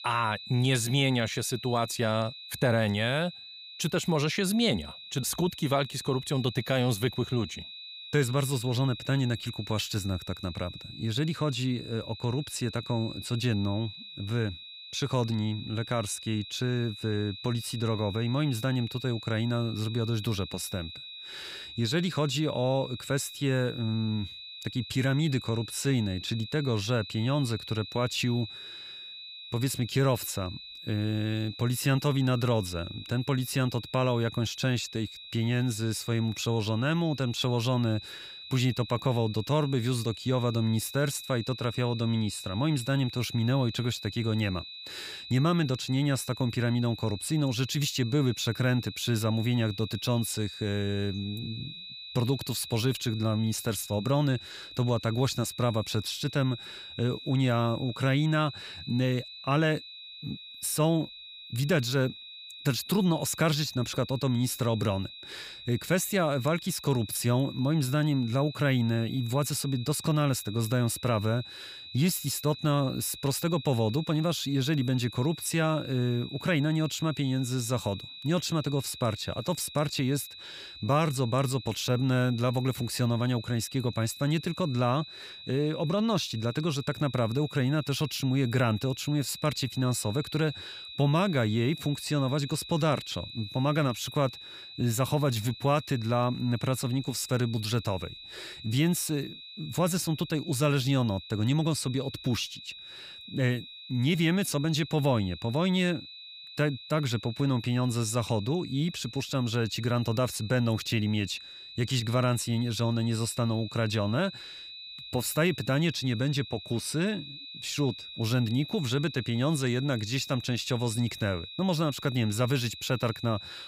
a nie zmienia się sytuacja w terenie? Czy też może się zmienia? Czy skutki walki z korupcją dotykają zwykłych ludzi? To jest bardzo złożone pytanie na kilku płaszczyznach, tak naprawdę. Jeżeli chodzi o korupcję taką codzienną w przychodni, lekarskiej czy w policji drogowej, moim zdaniem tutaj Ukraina zrobiła dość duże postępy. Jeżeli chodzi o kwestię takiej piramidy korupcyjnej, czyli tego, że pieniądze, które płacił powiedzmy kierowca, Policjantowi na drodze. Ten policjant odpalał jakąś część tych pieniędzy swojemu przełożonemu. Ten przełożony później to pakował do torby, wiózł do Kijowa do ministerstwa i to trafiało do ministra. Moim zdaniem to już minęło i czegoś takiego nie ma. Nie mamy do czynienia z taką piramidą korupcyjną. Rzeczywiście były przekręty przy zamówieniach dotyczących produktów spożywczych dla Ministerstwa Obrony. To była ta głośna sprawa przed szczytem Unia Ukraina. Ale są widać, że też trudno oskarżyć na przykład o to ministra obrony. Kwestia walki z korupcją, moim zdaniem dla Ukrainy i władze sobie doskonale z tego zdają sprawę, jest istotna z prostego powodu, ponieważ jeżeli będzie korupcja, Ukraina nie otrzyma pieniędzy z zachodu, nie otrzyma tego wsparcia, a to wsparcie jest bardzo, bardzo potrzebne dla w ogóle funkcjonowania ukraińskiego państwa nie tylko dla y, obronności, dlatego, że tak naprawdę Ukraina też otrzymuje granty, otrzymuje wsparcie finansowe, które pomaga jej funkcjonować. Gospodarczo. Pomaga na przykład zachować wypłaty dla pracowników sfery budżetowej. Więc władze są tutaj uzależnione od tego, nie mogą sobie odpuścić. Nie wiemy, co będzie po wojnie. Po wojnie te, także popłyną pieniądze z zachodu i przypuszczam, że ci grantodawcy będą chcieli mieć jakieś gwarancje, że one nie zostaną ukradzione powstaje pytanie czy nie będzie pokusy wśród urzędników żeby te pieniądze jednak gdzieś tam częściowo zniknęły no można na przykład nie wiem, zawyżyć przetarg na